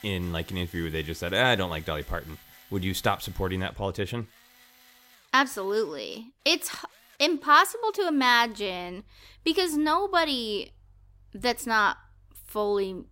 in like an interview them, they just said, ah, "I don't like Dolly Parton." Would you stop supporting that politician? Absolutely. It's h- impossible to imagine because nobody that's not fully